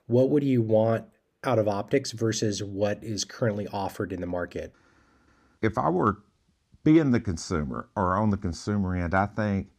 what would you want out of optics versus what is currently offered in the market? If I were being the consumer or on the consumer end, I think